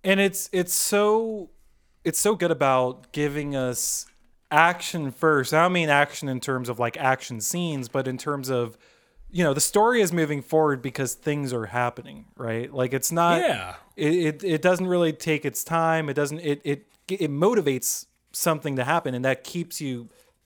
and it's it's so it's so good about giving us action first i don't mean action in terms of like action scenes but in terms of you know the story is moving forward because things are happening right like it's not yeah it, it, it doesn't really take its time it doesn't it it it motivates something to happen and that keeps you